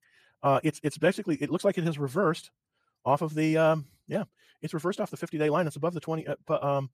uh, it's it's basically it looks like it has reversed off of the um, yeah it's reversed off the 50 day line it's above the 20 uh, um,